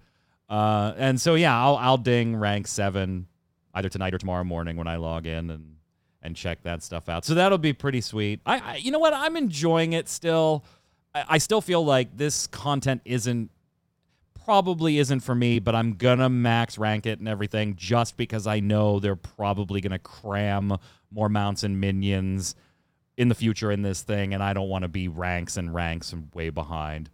Uh, and so yeah, I'll I'll ding rank seven either tonight or tomorrow morning when I log in and and check that stuff out. So that'll be pretty sweet. I, I you know what I'm enjoying it still. I, I still feel like this content isn't. Probably isn't for me, but I'm gonna max rank it and everything just because I know they're probably gonna cram more mounts and minions in the future in this thing, and I don't want to be ranks and ranks and way behind.